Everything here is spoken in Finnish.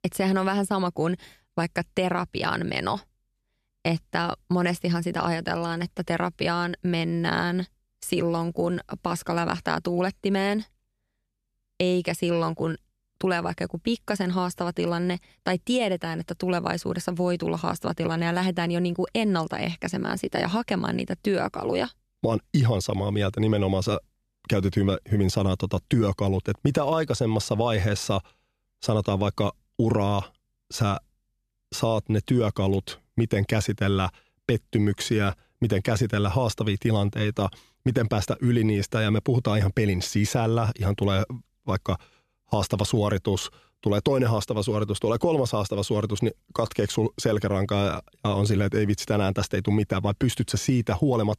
Et sehän on vähän sama kuin vaikka terapian meno. Että monestihan sitä ajatellaan, että terapiaan mennään silloin, kun paska lävähtää tuulettimeen, eikä silloin, kun Tulee vaikka joku pikkasen haastava tilanne tai tiedetään, että tulevaisuudessa voi tulla haastava tilanne ja lähdetään jo niin ennaltaehkäisemään sitä ja hakemaan niitä työkaluja. Mä oon ihan samaa mieltä. Nimenomaan sä käytit hyvin, hyvin sanaa tota työkalut. että Mitä aikaisemmassa vaiheessa, sanotaan vaikka uraa, sä saat ne työkalut, miten käsitellä pettymyksiä, miten käsitellä haastavia tilanteita, miten päästä yli niistä ja me puhutaan ihan pelin sisällä, ihan tulee vaikka haastava suoritus, tulee toinen haastava suoritus, tulee kolmas haastava suoritus, niin katkeeksi sun selkärankaa ja, on silleen, että ei vitsi tänään tästä ei tule mitään, vai pystyt sä siitä